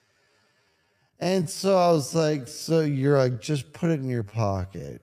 And so I was like, so you're like, just put it in your pocket.